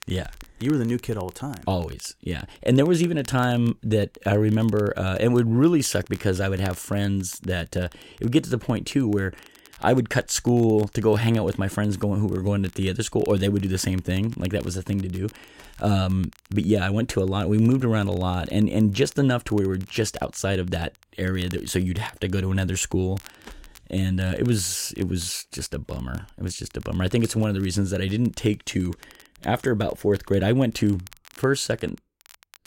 Yeah. You were the new kid all the time. Always. Yeah. And there was even a time that I remember uh, it would really suck because I would have friends that uh, it would get to the point, too, where I would cut school to go hang out with my friends going who were going to the other school, or they would do the same thing. Like that was a thing to do. Um, but yeah, I went to a lot. We moved around a lot and, and just enough to where we were just outside of that area that, so you'd have to go to another school. And uh, it was it was just a bummer. It was just a bummer. I think it's one of the reasons that I didn't take to. After about fourth grade, I went to first, second,